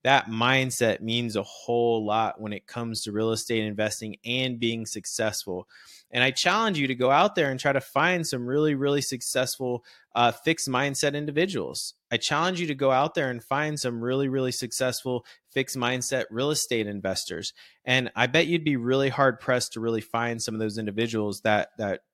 That mindset means a whole lot when it comes to real estate investing and being successful. And I challenge you to go out there and try to find some really, really successful. Uh, fixed mindset individuals i challenge you to go out there and find some really really successful fixed mindset real estate investors and i bet you'd be really hard pressed to really find some of those individuals that that